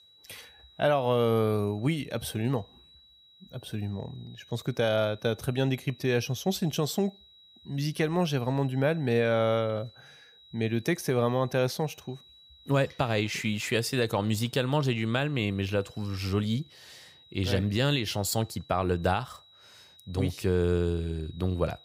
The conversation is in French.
Alors, euh, oui, absolument. Absolument. Je pense que tu as très bien décrypté la chanson. C'est une chanson, musicalement, j'ai vraiment du mal, mais euh, mais le texte est vraiment intéressant, je trouve. Ouais, pareil, je suis, je suis assez d'accord. Musicalement, j'ai du mal, mais, mais je la trouve jolie. Et ouais. j'aime bien les chansons qui parlent d'art. Donc, oui. euh, donc voilà.